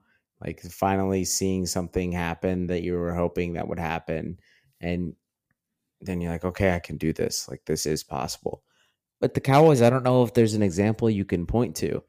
like finally seeing something happen that you were hoping that would happen, and then you're like, okay, I can do this, like this is possible. But the Cowboys, I don't know if there's an example you can point to.